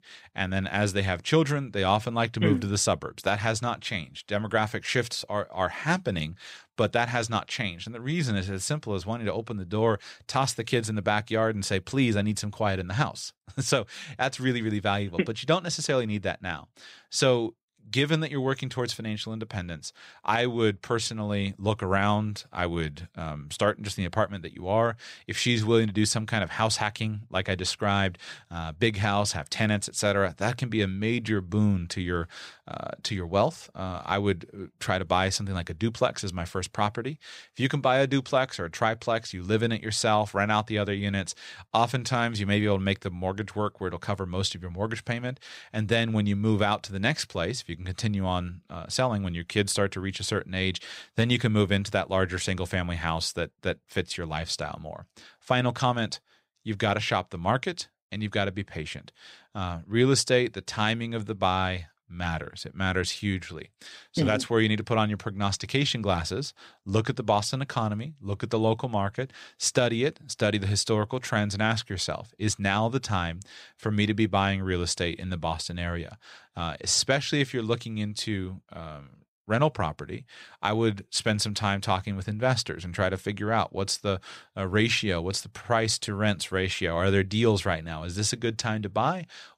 and then as they have children they often like to move to the the suburbs. That has not changed. Demographic shifts are, are happening, but that has not changed. And the reason is as simple as wanting to open the door, toss the kids in the backyard, and say, please, I need some quiet in the house. So that's really, really valuable. But you don't necessarily need that now. So Given that you're working towards financial independence, I would personally look around. I would um, start just in just the apartment that you are. If she's willing to do some kind of house hacking, like I described, uh, big house, have tenants, etc., that can be a major boon to your uh, to your wealth. Uh, I would try to buy something like a duplex as my first property. If you can buy a duplex or a triplex, you live in it yourself, rent out the other units. Oftentimes, you may be able to make the mortgage work, where it'll cover most of your mortgage payment, and then when you move out to the next place, if you you can continue on uh, selling when your kids start to reach a certain age then you can move into that larger single family house that that fits your lifestyle more final comment you've got to shop the market and you've got to be patient uh, real estate the timing of the buy Matters. It matters hugely. So mm-hmm. that's where you need to put on your prognostication glasses. Look at the Boston economy. Look at the local market. Study it. Study the historical trends and ask yourself is now the time for me to be buying real estate in the Boston area? Uh, especially if you're looking into. Um, Rental property, I would spend some time talking with investors and try to figure out what's the uh, ratio, what's the price to rents ratio? Are there deals right now? Is this a good time to buy